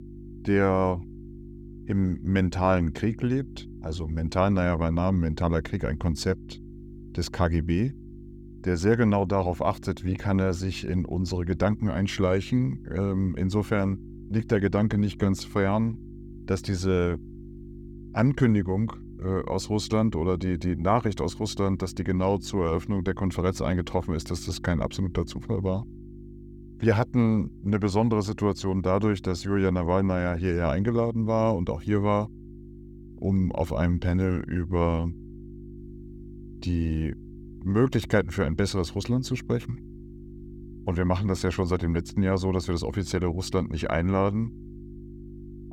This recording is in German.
der im mentalen Krieg lebt. Also mental, naja, bei Namen, mentaler Krieg ein Konzept des KGB, der sehr genau darauf achtet, wie kann er sich in unsere Gedanken einschleichen. Ähm, insofern liegt der Gedanke nicht ganz fern, dass diese Ankündigung äh, aus Russland oder die, die Nachricht aus Russland, dass die genau zur Eröffnung der Konferenz eingetroffen ist, dass das kein absoluter Zufall war. Wir hatten eine besondere Situation dadurch, dass Juliana ja hierher eingeladen war und auch hier war, um auf einem Panel über die Möglichkeiten für ein besseres Russland zu sprechen. Und wir machen das ja schon seit dem letzten Jahr so, dass wir das offizielle Russland nicht einladen,